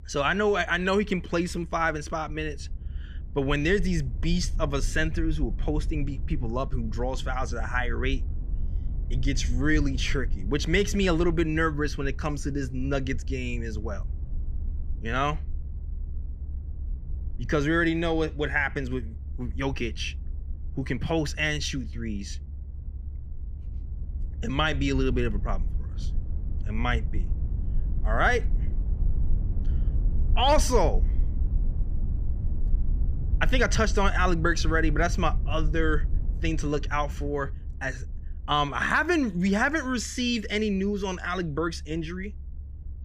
So I know I know he can play some five and spot minutes, but when there's these beasts of a centers who are posting people up who draws fouls at a higher rate, it gets really tricky. Which makes me a little bit nervous when it comes to this Nuggets game as well, you know, because we already know what, what happens with. With Jokic, who can post and shoot threes, it might be a little bit of a problem for us. It might be. All right. Also, I think I touched on Alec Burks already, but that's my other thing to look out for. As um, I haven't we haven't received any news on Alec Burks' injury.